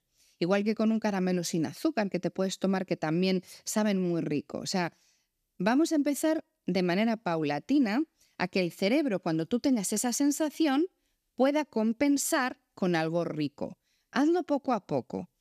Igual que con un caramelo sin azúcar, que te puedes tomar que también saben muy rico. O sea. Vamos a empezar de manera paulatina a que el cerebro, cuando tú tengas esa sensación, pueda compensar con algo rico. Hazlo poco a poco.